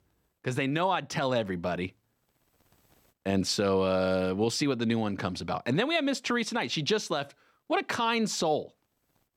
they know I'd tell everybody. And so uh, we'll see what the new one comes about. And then we have Miss Teresa Knight. She just left. What a kind soul.